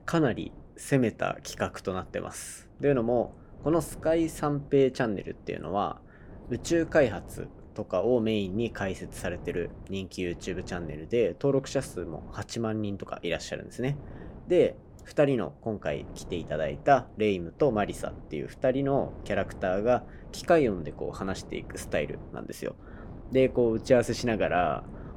かなり攻めた企画となってます。というのも、このスカイ三平チャンネルっていうのは、宇宙開発とかをメインに開設されてる人気 YouTube チャンネルで登録者数も8万人とかいらっしゃるんですね。で2人の今回来ていただいたレイムとマリサっていう2人のキャラクターが機械音でこう話していくスタイルなんですよ。でこう打ち合わせしながら